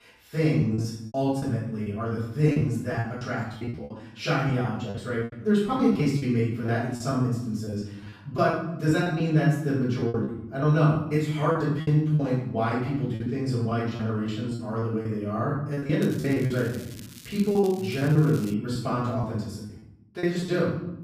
things ultimately are the things that attract people, shiny objects, right? There's probably a case to be made for that in some instances. But does that mean that's the majority? I don't know. It's hard to pinpoint why people do things and why generations are the way they are. At the end of the day, here's what I think people generally respond to authenticity, they just do.